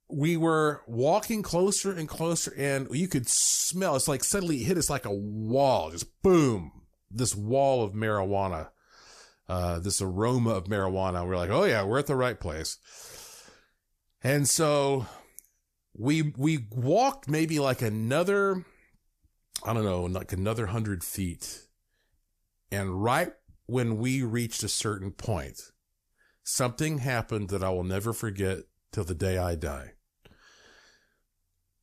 we were walking closer and closer and you could smell it's like suddenly it hit us like a wall, just boom, this wall of marijuana, uh, this aroma of marijuana. We're like, oh yeah, we're at the right place. And so we, we walked maybe like another, I don't know, like another hundred feet and right. When we reached a certain point, something happened that I will never forget till the day I die.